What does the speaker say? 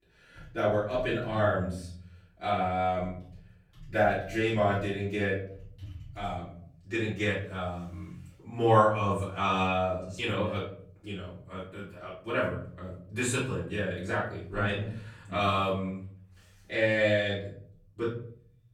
mm-hmm. that were up in arms mm-hmm. um that draymond didn't get um didn't get um more of uh Dispended. you know a you know a, a, a whatever a discipline yeah exactly right yeah. um and